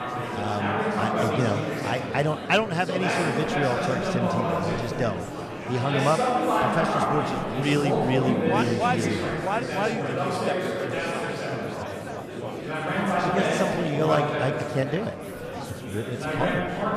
um, I, I, you know, I, I don't I don't have any sort of vitriol towards Tim Tebow. I just don't. He hung him up. Professional sports is really, really, really, why, why really is he, hard. Why, why? do you think he's stepping aside from baseball? Why? why? Because at he's some point you go that. like, I, I can't do it. It's, it's hard